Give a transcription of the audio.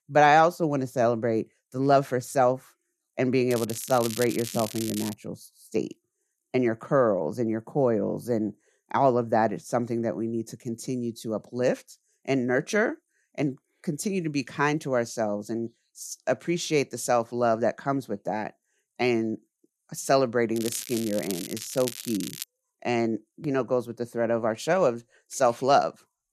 But I also want to celebrate the love for self and being able to celebrate yourself in your natural state and your curls and your coils and all of that. It's something that we need to continue to uplift and nurture and continue to be kind to ourselves and appreciate the self love that comes with that. And Celebrating the skin you're in is so key, and you know goes with the thread of our show of self love